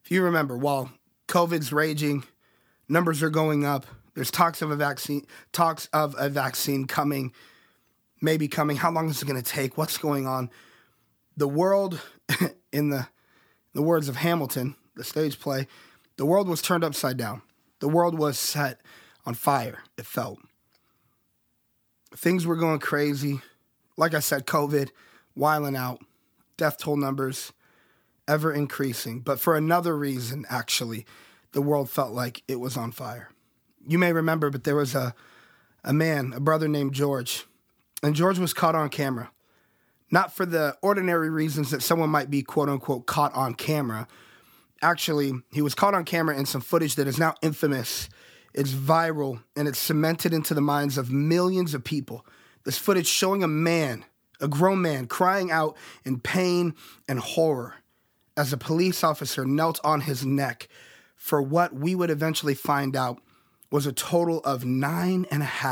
if you remember, while COVID's raging, numbers are going up. There's talks of a vaccine. Talks of a vaccine coming, maybe coming. How long is it going to take? What's going on? The world. in the, the words of hamilton the stage play the world was turned upside down the world was set on fire it felt things were going crazy like i said covid whiling out death toll numbers ever increasing but for another reason actually the world felt like it was on fire you may remember but there was a, a man a brother named george and george was caught on camera not for the ordinary reasons that someone might be quote unquote caught on camera. Actually, he was caught on camera in some footage that is now infamous. It's viral and it's cemented into the minds of millions of people. This footage showing a man, a grown man, crying out in pain and horror as a police officer knelt on his neck for what we would eventually find out was a total of nine and a